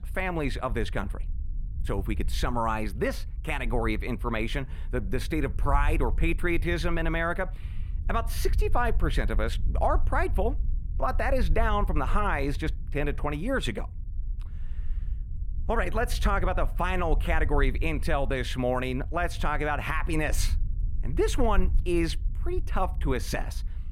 families of this country. So if we could summarize this category of information, the, the state of pride or patriotism in America, about 65% of us are prideful, but that is down from the highs just 10 to 20 years ago. All right, let's talk about the final category of intel this morning. Let's talk about happiness. And this one is pretty tough to assess,